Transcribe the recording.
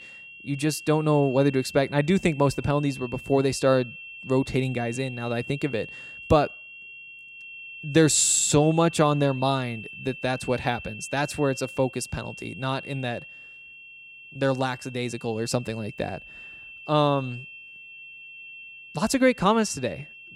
you just don't know whether to expect. And I do think most of the penalties were before they started rotating guys in, now that I think of it. But there's so much on their mind that that's what happens. That's where it's a focus penalty, not in that they're lackadaisical or something like that. Um, Lots of great comments today.